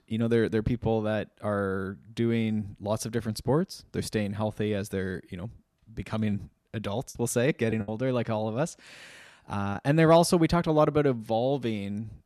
you know they're they're people that are doing lots of different sports. They're staying healthy as they're you know becoming adults, we'll say, getting older like all of us. Uh, and there also we talked a lot about evolving